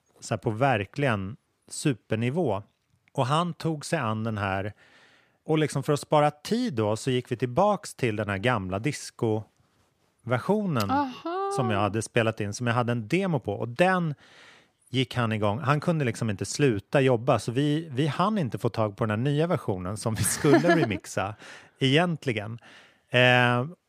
så här på verkligen supernivå. Och han tog sig an den här... Och liksom för att spara tid då, så gick vi tillbaka till den här gamla versionen som jag hade spelat in, som jag hade en demo på. och den gick han igång. Han kunde liksom inte sluta jobba så vi, vi hann inte få tag på den här nya versionen som vi skulle remixa, egentligen.